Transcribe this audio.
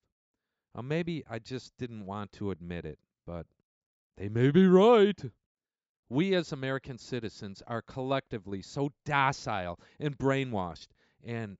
Maybe I just didn't want to admit it, but. They may be right. We as American citizens are collectively so docile and brainwashed, and